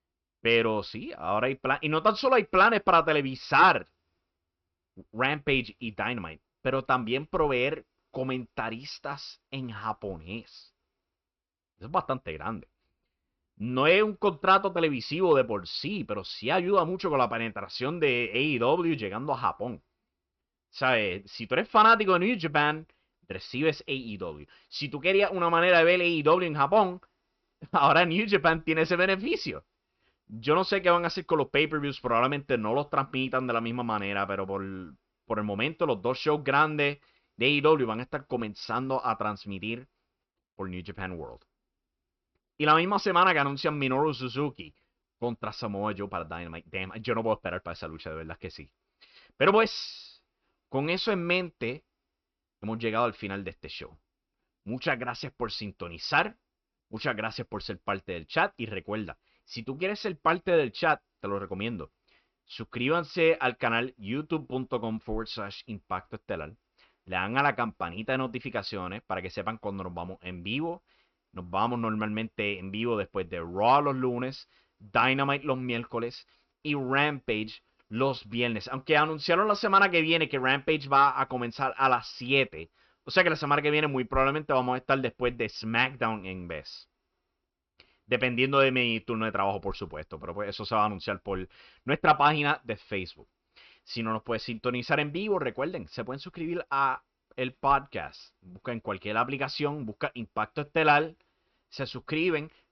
Pero sí, ahora hay planes. Y no tan solo hay planes para televisar Rampage y Dynamite, pero también proveer comentaristas en japonés. Eso es bastante grande. No es un contrato televisivo de por sí, pero sí ayuda mucho con la penetración de AEW llegando a Japón. ¿Sabes? Si tú eres fanático de New Japan, recibes AEW. Si tú querías una manera de ver AEW en Japón, ahora New Japan tiene ese beneficio. Yo no sé qué van a hacer con los pay-per-views, probablemente no los transmitan de la misma manera, pero por, por el momento los dos shows grandes de AEW van a estar comenzando a transmitir por New Japan World. Y la misma semana que anuncian Minoru Suzuki contra Samoa Joe para Dynamite. Damn, yo no puedo esperar para esa lucha, de verdad que sí. Pero pues, con eso en mente, hemos llegado al final de este show. Muchas gracias por sintonizar. Muchas gracias por ser parte del chat. Y recuerda, si tú quieres ser parte del chat, te lo recomiendo. Suscríbanse al canal youtube.com forward impacto estelar. Le dan a la campanita de notificaciones para que sepan cuando nos vamos en vivo. Nos vamos normalmente en vivo después de Raw los lunes, Dynamite los miércoles y Rampage los viernes. Aunque anunciaron la semana que viene que Rampage va a comenzar a las 7. O sea que la semana que viene muy probablemente vamos a estar después de SmackDown en vez. Dependiendo de mi turno de trabajo, por supuesto. Pero pues eso se va a anunciar por nuestra página de Facebook. Si no nos puedes sintonizar en vivo, recuerden, se pueden suscribir a el podcast, busca en cualquier aplicación, busca Impacto Estelar, se suscriben,